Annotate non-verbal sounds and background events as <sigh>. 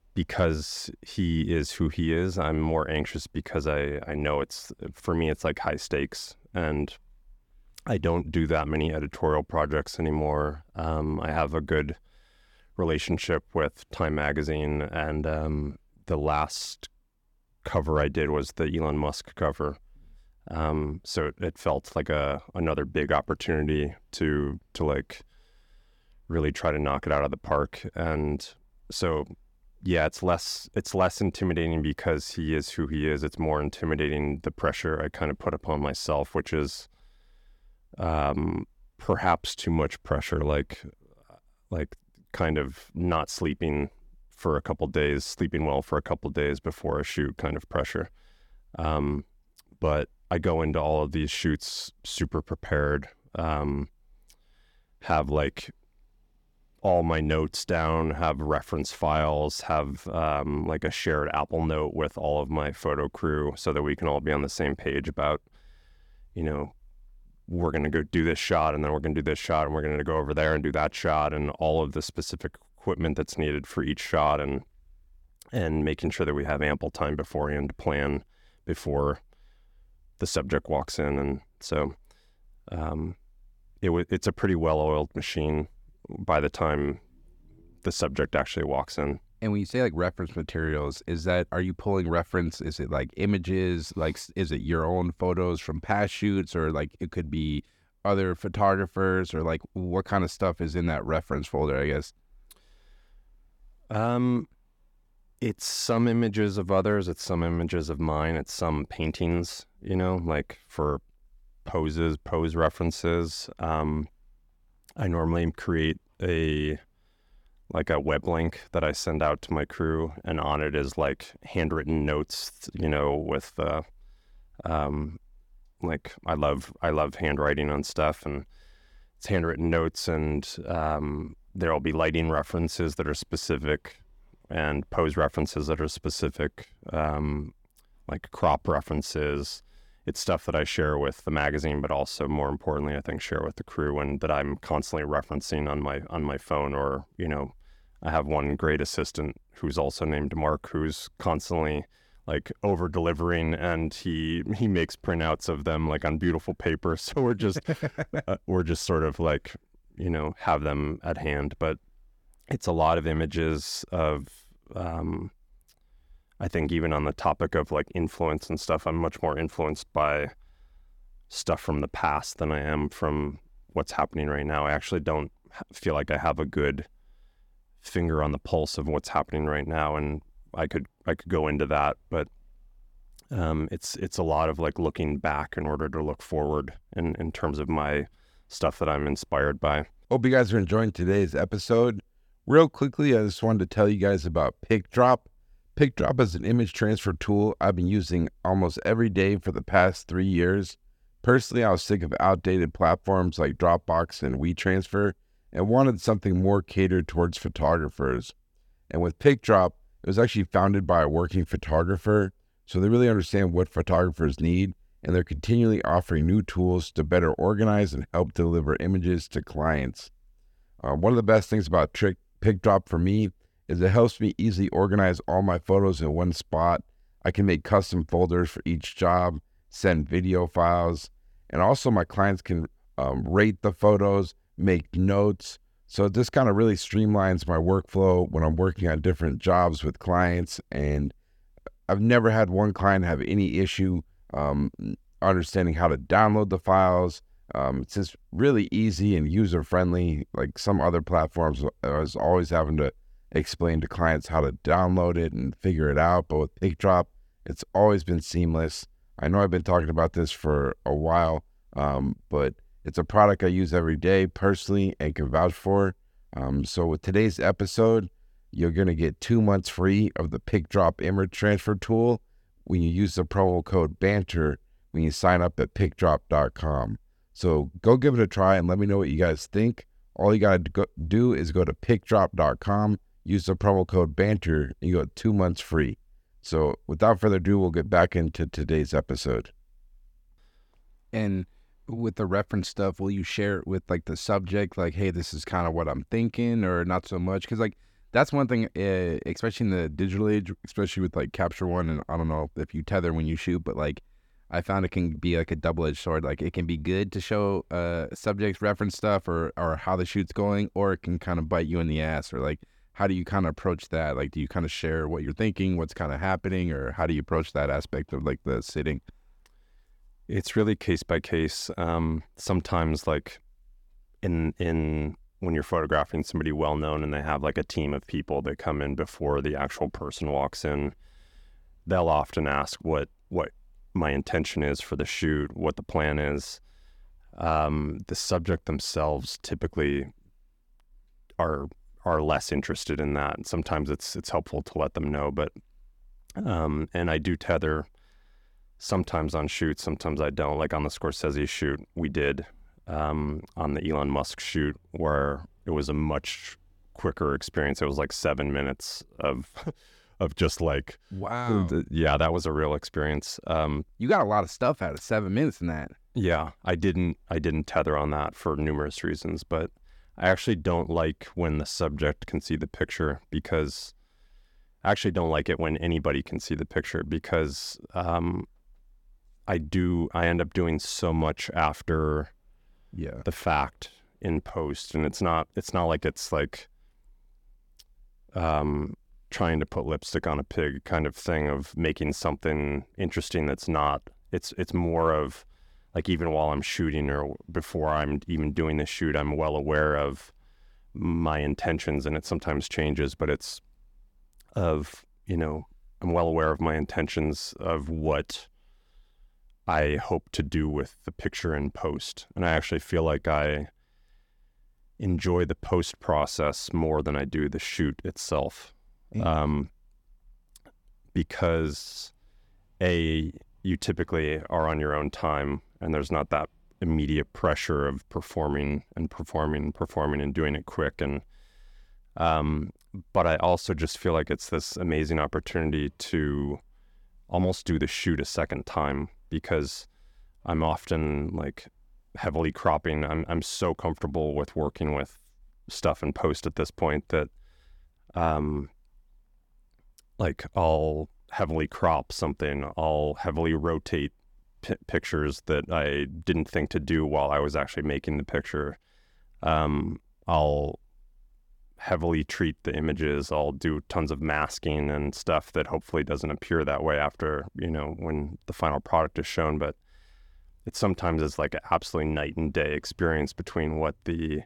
because he is who he is. I'm more anxious because I, I know it's for me, it's like high stakes, and I don't do that many editorial projects anymore. Um, I have a good relationship with Time Magazine, and um, the last cover I did was the Elon Musk cover. Um, so it felt like a another big opportunity to to like really try to knock it out of the park. And so, yeah, it's less it's less intimidating because he is who he is. It's more intimidating the pressure I kind of put upon myself, which is um, perhaps too much pressure. Like, like kind of not sleeping for a couple of days, sleeping well for a couple of days before a shoot, kind of pressure. Um, but I go into all of these shoots super prepared. Um, have like all my notes down. Have reference files. Have um, like a shared Apple Note with all of my photo crew so that we can all be on the same page about, you know, we're going to go do this shot, and then we're going to do this shot, and we're going to go over there and do that shot, and all of the specific equipment that's needed for each shot, and and making sure that we have ample time beforehand to plan before the subject walks in and so um, it w- it's a pretty well-oiled machine by the time the subject actually walks in and when you say like reference materials is that are you pulling reference is it like images like is it your own photos from past shoots or like it could be other photographers or like what kind of stuff is in that reference folder i guess um it's some images of others it's some images of mine it's some paintings you know like for poses pose references um i normally create a like a web link that i send out to my crew and on it is like handwritten notes you know with uh um like i love i love handwriting on stuff and it's handwritten notes and um there'll be lighting references that are specific and pose references that are specific um like crop references it's stuff that I share with the magazine, but also more importantly, I think share with the crew and that I'm constantly referencing on my, on my phone or, you know, I have one great assistant who's also named Mark, who's constantly like over delivering and he, he makes printouts of them like on beautiful paper. So we're just, <laughs> uh, we're just sort of like, you know, have them at hand, but it's a lot of images of, um, i think even on the topic of like influence and stuff i'm much more influenced by stuff from the past than i am from what's happening right now i actually don't feel like i have a good finger on the pulse of what's happening right now and i could i could go into that but um, it's it's a lot of like looking back in order to look forward in, in terms of my stuff that i'm inspired by hope you guys are enjoying today's episode real quickly i just wanted to tell you guys about pick drop PickDrop is an image transfer tool I've been using almost every day for the past three years. Personally, I was sick of outdated platforms like Dropbox and WeTransfer and wanted something more catered towards photographers. And with PickDrop, it was actually founded by a working photographer. So they really understand what photographers need and they're continually offering new tools to better organize and help deliver images to clients. Uh, one of the best things about PickDrop for me. Is it helps me easily organize all my photos in one spot. I can make custom folders for each job, send video files, and also my clients can um, rate the photos, make notes. So this kind of really streamlines my workflow when I'm working on different jobs with clients. And I've never had one client have any issue um, understanding how to download the files. Um, it's just really easy and user friendly. Like some other platforms, I was always having to explain to clients how to download it and figure it out but with pick drop it's always been seamless i know i've been talking about this for a while um, but it's a product i use every day personally and can vouch for um, so with today's episode you're gonna get two months free of the pick drop image transfer tool when you use the promo code banter when you sign up at pickdrop.com so go give it a try and let me know what you guys think all you gotta do is go to pickdrop.com use the promo code banter and you got two months free so without further ado we'll get back into today's episode and with the reference stuff will you share it with like the subject like hey this is kind of what i'm thinking or not so much because like that's one thing uh, especially in the digital age especially with like capture one and i don't know if you tether when you shoot but like i found it can be like a double-edged sword like it can be good to show uh subjects reference stuff or or how the shoots going or it can kind of bite you in the ass or like how do you kind of approach that like do you kind of share what you're thinking what's kind of happening or how do you approach that aspect of like the sitting it's really case by case um sometimes like in in when you're photographing somebody well known and they have like a team of people that come in before the actual person walks in they'll often ask what what my intention is for the shoot what the plan is um the subject themselves typically are are less interested in that sometimes it's, it's helpful to let them know but um, and i do tether sometimes on shoots sometimes i don't like on the scorsese shoot we did um, on the elon musk shoot where it was a much quicker experience it was like seven minutes of <laughs> of just like wow yeah that was a real experience um, you got a lot of stuff out of seven minutes in that yeah i didn't i didn't tether on that for numerous reasons but I actually don't like when the subject can see the picture because, I actually don't like it when anybody can see the picture because um, I do. I end up doing so much after, yeah, the fact in post, and it's not. It's not like it's like um, trying to put lipstick on a pig kind of thing of making something interesting. That's not. It's it's more of. Like, even while I'm shooting or before I'm even doing the shoot, I'm well aware of my intentions, and it sometimes changes, but it's of, you know, I'm well aware of my intentions of what I hope to do with the picture in post. And I actually feel like I enjoy the post process more than I do the shoot itself. Mm-hmm. Um, because, A, you typically are on your own time. And there's not that immediate pressure of performing and performing and performing and doing it quick. And, um, but I also just feel like it's this amazing opportunity to almost do the shoot a second time because I'm often like heavily cropping. I'm, I'm so comfortable with working with stuff in post at this point that, um, like I'll heavily crop something, I'll heavily rotate pictures that I didn't think to do while I was actually making the picture um I'll heavily treat the images I'll do tons of masking and stuff that hopefully doesn't appear that way after you know when the final product is shown but it sometimes is like an absolutely night and day experience between what the